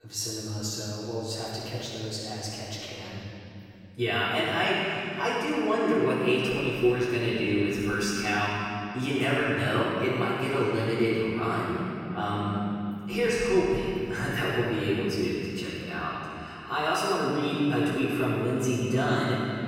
of cinema, so we'll just have to catch those as catch can. Yeah, and I I do wonder what A twenty four is going to do with First Cow. You never know; it might get a limited run. Um, here's hoping that we'll be able to to check it out. I also want to read a tweet from Lindsay Dunn.